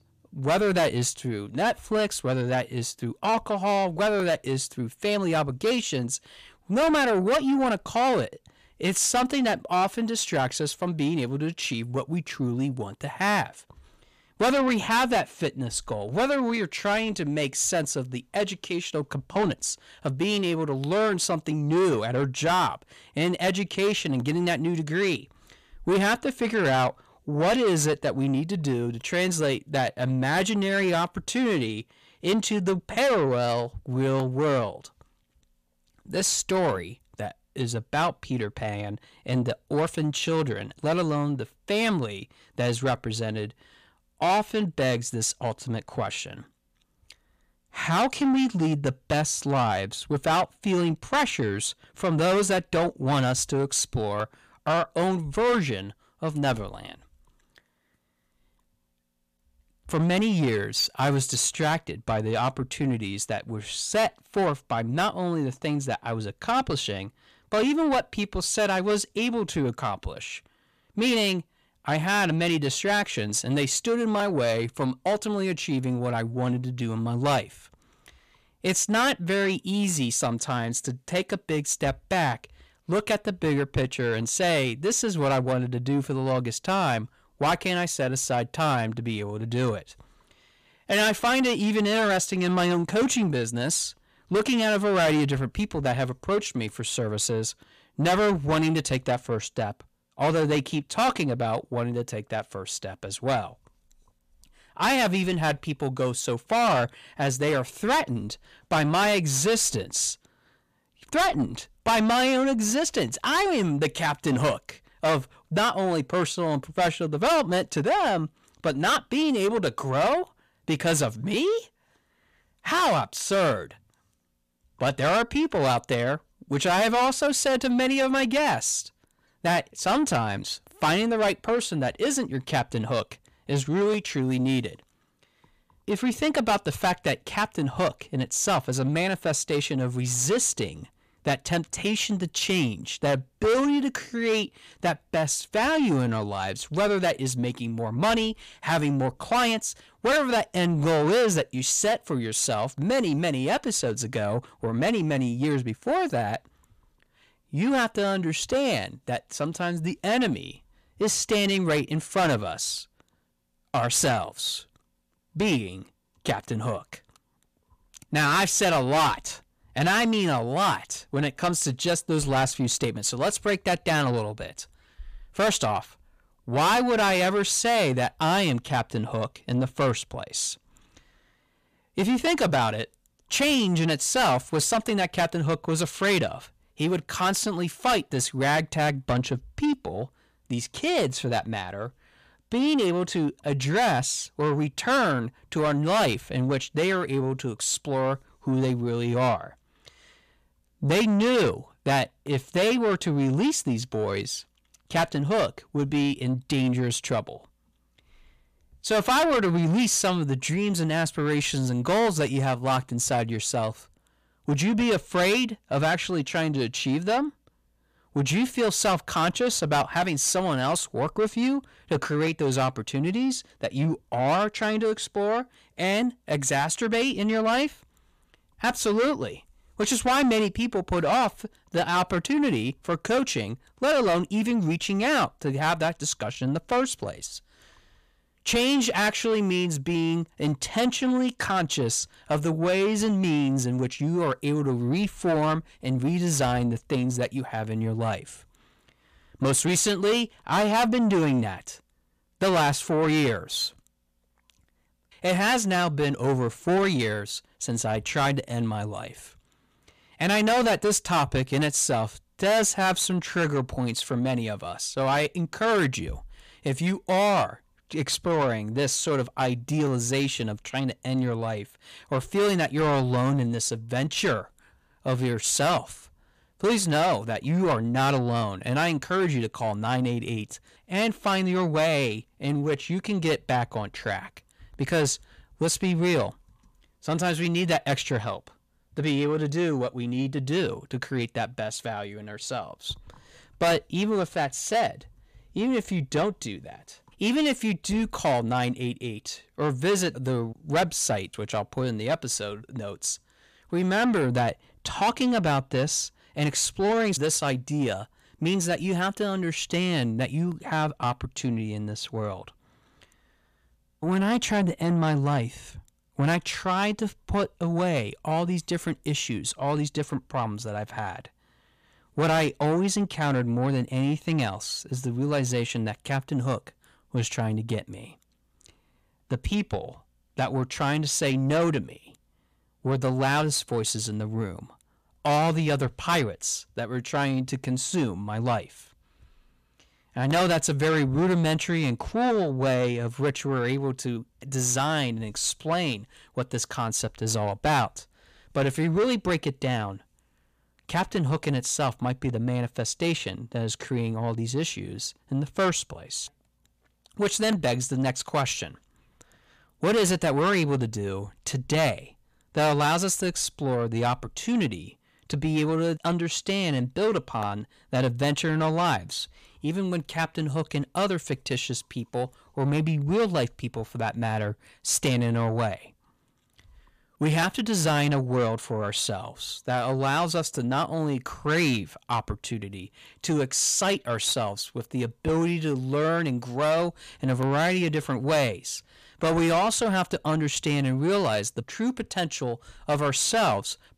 whether that is through Netflix, whether that is through alcohol, whether that is through family obligations, no matter what you want to call it, it's something that often distracts us from being able to achieve what we truly want to have whether we have that fitness goal whether we are trying to make sense of the educational components of being able to learn something new at our job in education and getting that new degree we have to figure out what is it that we need to do to translate that imaginary opportunity into the parallel real world this story that is about peter pan and the orphan children let alone the family that is represented often begs this ultimate question how can we lead the best lives without feeling pressures from those that don't want us to explore our own version of neverland for many years i was distracted by the opportunities that were set forth by not only the things that i was accomplishing but even what people said i was able to accomplish meaning I had many distractions and they stood in my way from ultimately achieving what I wanted to do in my life. It's not very easy sometimes to take a big step back, look at the bigger picture, and say, This is what I wanted to do for the longest time. Why can't I set aside time to be able to do it? And I find it even interesting in my own coaching business, looking at a variety of different people that have approached me for services, never wanting to take that first step. Although they keep talking about wanting to take that first step as well. I have even had people go so far as they are threatened by my existence. Threatened by my own existence. I am the captain hook of not only personal and professional development to them, but not being able to grow because of me? How absurd. But there are people out there, which I have also said to many of my guests. That sometimes finding the right person that isn't your Captain Hook is really, truly needed. If we think about the fact that Captain Hook in itself is a manifestation of resisting that temptation to change, that ability to create that best value in our lives, whether that is making more money, having more clients, whatever that end goal is that you set for yourself many, many episodes ago or many, many years before that. You have to understand that sometimes the enemy is standing right in front of us, ourselves, being Captain Hook. Now, I've said a lot, and I mean a lot when it comes to just those last few statements. So let's break that down a little bit. First off, why would I ever say that I am Captain Hook in the first place? If you think about it, change in itself was something that Captain Hook was afraid of. He would constantly fight this ragtag bunch of people, these kids for that matter, being able to address or return to a life in which they are able to explore who they really are. They knew that if they were to release these boys, Captain Hook would be in dangerous trouble. So, if I were to release some of the dreams and aspirations and goals that you have locked inside yourself, would you be afraid of actually trying to achieve them? Would you feel self conscious about having someone else work with you to create those opportunities that you are trying to explore and exacerbate in your life? Absolutely, which is why many people put off the opportunity for coaching, let alone even reaching out to have that discussion in the first place. Change actually means being intentionally conscious of the ways and means in which you are able to reform and redesign the things that you have in your life. Most recently, I have been doing that the last four years. It has now been over four years since I tried to end my life. And I know that this topic in itself does have some trigger points for many of us. So I encourage you, if you are. Exploring this sort of idealization of trying to end your life or feeling that you're alone in this adventure of yourself, please know that you are not alone. And I encourage you to call 988 and find your way in which you can get back on track. Because let's be real, sometimes we need that extra help to be able to do what we need to do to create that best value in ourselves. But even with that said, even if you don't do that, even if you do call 988 or visit the website, which I'll put in the episode notes, remember that talking about this and exploring this idea means that you have to understand that you have opportunity in this world. When I tried to end my life, when I tried to put away all these different issues, all these different problems that I've had, what I always encountered more than anything else is the realization that Captain Hook. Was trying to get me. The people that were trying to say no to me were the loudest voices in the room. All the other pirates that were trying to consume my life. And I know that's a very rudimentary and cruel way of which we're able to design and explain what this concept is all about. But if you really break it down, Captain Hook in itself might be the manifestation that is creating all these issues in the first place. Which then begs the next question What is it that we're able to do today that allows us to explore the opportunity to be able to understand and build upon that adventure in our lives, even when Captain Hook and other fictitious people, or maybe real life people for that matter, stand in our way? We have to design a world for ourselves that allows us to not only crave opportunity, to excite ourselves with the ability to learn and grow in a variety of different ways, but we also have to understand and realize the true potential of ourselves